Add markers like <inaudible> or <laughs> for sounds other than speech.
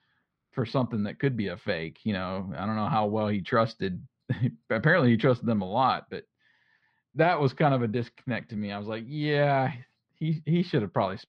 for something that could be a fake you know i don't know how well he trusted <laughs> apparently he trusted them a lot but that was kind of a disconnect to me i was like yeah he he should have probably